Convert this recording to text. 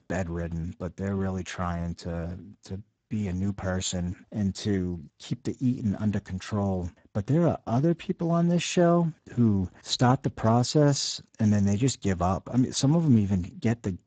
bedridden, but they're really trying to. to be a new person and to keep the eating under control. But there are other people on this show who start the process and then they just give up. I mean some of them even get the